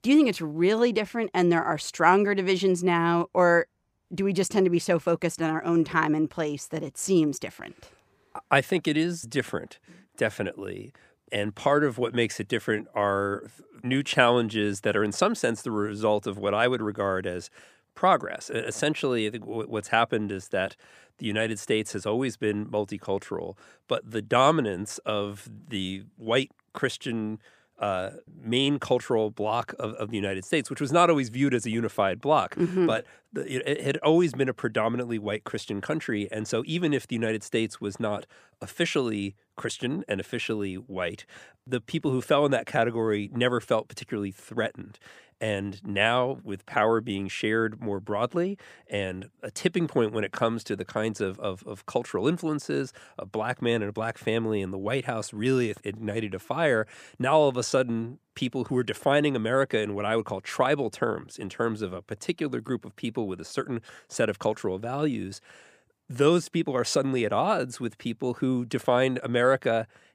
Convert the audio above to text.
Do you think it's really different and there are stronger divisions now, or do we just tend to be so focused on our own time and place that it seems different? I think it is different, definitely, and part of what makes it different are new challenges that are in some sense the result of what I would regard as progress essentially i what's happened is that the United States has always been multicultural, but the dominance of the white Christian uh, main cultural block of, of the United States, which was not always viewed as a unified block, mm-hmm. but the, it had always been a predominantly white Christian country. And so, even if the United States was not officially Christian and officially white, the people who fell in that category never felt particularly threatened. And now, with power being shared more broadly, and a tipping point when it comes to the kinds of of, of cultural influences, a black man and a black family in the White House really it, it ignited a fire. Now, all of a sudden, people who are defining America in what I would call tribal terms, in terms of a particular group of people with a certain set of cultural values, those people are suddenly at odds with people who define America.